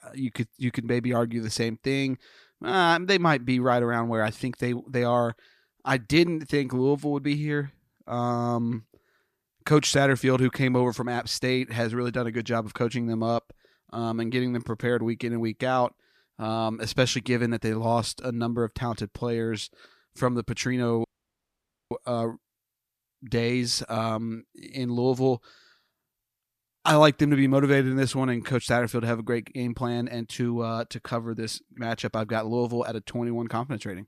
you could you could maybe argue the same thing. Uh, they might be right around where I think they they are. I didn't think Louisville would be here. Um, Coach Satterfield, who came over from App State, has really done a good job of coaching them up um, and getting them prepared week in and week out. Um, especially given that they lost a number of talented players from the Petrino uh, days um, in Louisville. I like them to be motivated in this one, and Coach Satterfield to have a great game plan and to uh to cover this matchup. I've got Louisville at a twenty one confidence